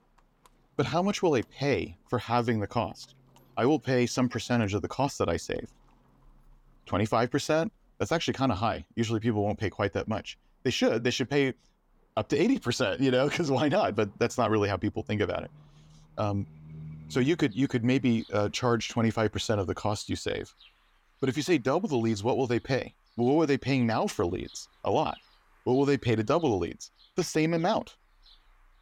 but how much will I pay for having the cost? I will pay some percentage of the cost that I saved. Twenty-five percent—that's actually kind of high. Usually, people won't pay quite that much. They should—they should pay up to eighty percent, you know, because why not? But that's not really how people think about it. Um, so you could you could maybe uh, charge twenty-five percent of the cost you save but if you say double the leads, what will they pay? Well, what were they paying now for leads? a lot. what will they pay to double the leads? the same amount.